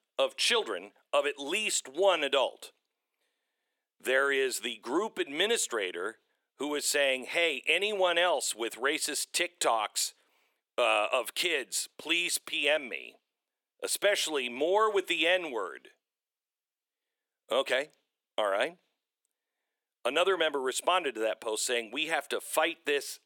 of children of at least one adult. there is the group administrator who is saying, hey, anyone else with racist tiktoks uh, of kids, please pm me. especially more with the n-word. Okay, all right. Another member responded to that post saying, "We have to fight this